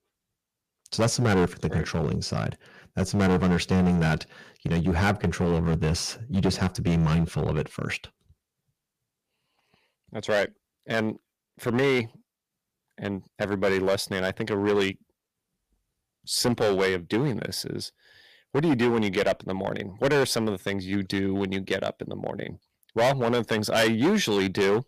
So that's a matter of the right. controlling side. That's a matter of understanding that you know you have control over this. You just have to be mindful of it first. That's right. And for me and everybody listening, I think a really simple way of doing this is: What do you do when you get up in the morning? What are some of the things you do when you get up in the morning? well one of the things i usually do